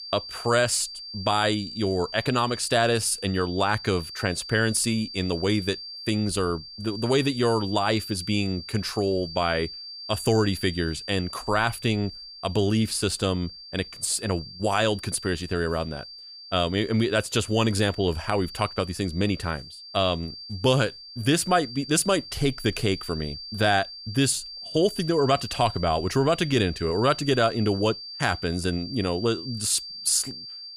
oppressed by your economic status and your lack of transparency in the way that things are, the, the way that your life is being controlled by authority figures and crafting a belief system and a, and a wild conspiracy theory around that. Um, and we, that's just one example of how we've talked about these things many times. Um, but this might be, this might take the cake for me that this whole thing that we're about to talk about, which we're about to get into it, we're about to get out into what happens and, you know, let, just,